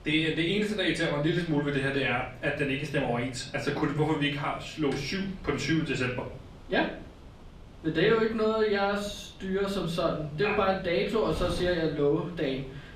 Det, det eneste, der irriterer mig en lille smule ved det her, det er, at den ikke stemmer overens. Altså, kunne det, hvorfor vi ikke har lov 7 på den 7. december? Ja! Men det er jo ikke noget, jeg styrer som sådan. Det er Nej. jo bare en dato, og så siger jeg, jeg lov dagen.